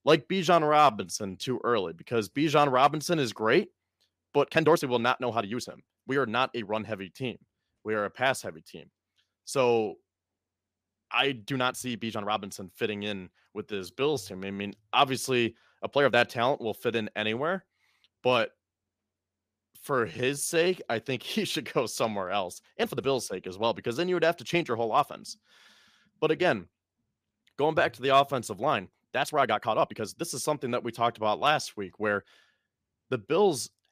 like Bijan Robinson too early because Bijan Robinson is great, but Ken Dorsey will not know how to use him. We are not a run heavy team, we are a pass heavy team. So I do not see Bijan Robinson fitting in with this Bills team. I mean, obviously, a player of that talent will fit in anywhere, but for his sake, I think he should go somewhere else and for the Bills' sake as well, because then you would have to change your whole offense. But again, going back to the offensive line that's where i got caught up because this is something that we talked about last week where the bills